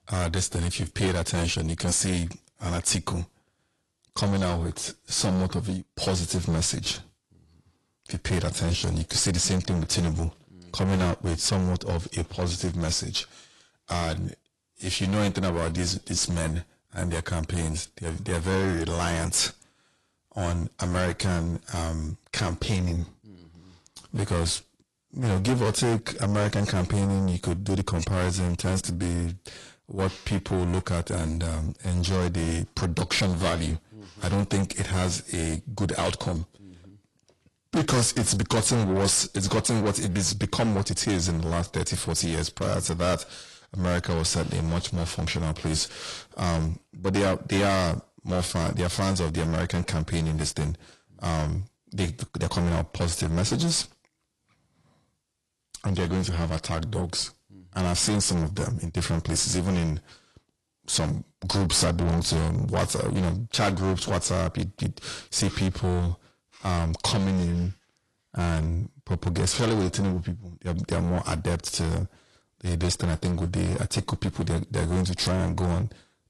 uh this thing, if you've paid attention, you can see an article coming out with somewhat of a positive message. If you paid attention, you could see the same thing with Tinubu. Coming out with somewhat of a positive message, and if you know anything about these these men and their campaigns, they are very reliant on American um, campaigning mm-hmm. because you know, give or take American campaigning, you could do the comparison. Tends to be what people look at and um, enjoy the production value. Mm-hmm. I don't think it has a good outcome. Because it's gotten worse, it's gotten what it has become, what it is in the last 30, 40 years. Prior to that, America was certainly a much more functional place. Um, but they are they are more fan, they are fans of the American campaign in this thing. Um, they they're coming out with positive messages, and they are going to have attack dogs. And I've seen some of them in different places, even in some groups I belong to. Um, what you know, chat groups, WhatsApp. You, you see people. Um, coming in and propagate, fairly with the Tenable people. They are, they are more adept to this than I think with the Atiku people. They're they are going to try and go on